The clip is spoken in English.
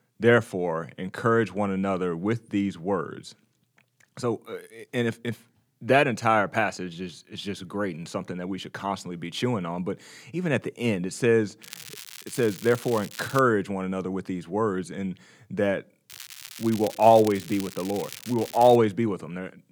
Therefore, encourage one another with these words. So, uh, and if, if that entire passage is is just great and something that we should constantly be chewing on, but even at the end it says it says, "Therefore, encourage one another with these words," and that we will always be with the Lord. We will always be with Him. There,